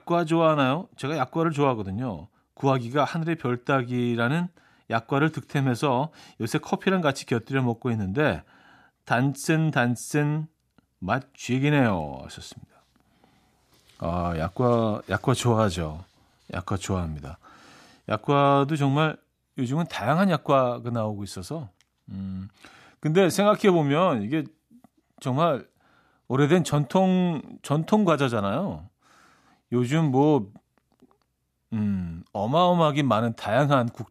좋아하나요? 제가 약과를 좋아하거든요. 구하기가 하늘의 별따기라는 약과를 득템해서 요새 커피랑 같이 곁들여 먹고 있는데 단쓴 단쓴 맛이 기네요. 하셨습니다 아, 약과 약과 좋아하죠. 약과 좋아합니다. 약과도 정말 요즘은 다양한 약과가 나오고 있어서 음~ 근데 생각해보면 이게 정말 오래된 전통 전통과자잖아요 요즘 뭐~ 음~ 어마어마하게 많은 다양한